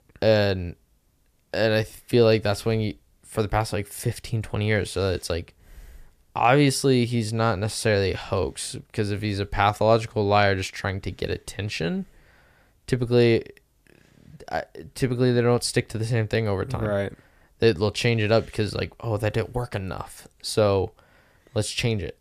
And and I feel like that's when he for the past like 15 20 years so it's like obviously he's not necessarily a hoax because if he's a pathological liar just trying to get attention typically I, typically they don't stick to the same thing over time. Right. They'll change it up because like, Oh, that didn't work enough. So let's change it.